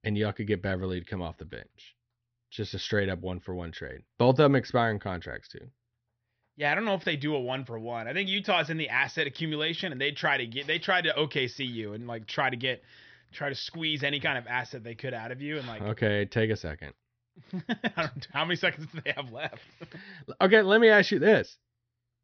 and y'all could get Beverly to come off the bench. Just a straight up one for one trade. Both of them expiring contracts, too. Yeah, I don't know if they do a one for one. I think Utah's in the asset accumulation and they try to get, they try to OKC okay you and like try to get, try to squeeze any kind of asset they could out of you. And like, okay, take a second. How many seconds do they have left? Okay, let me ask you this.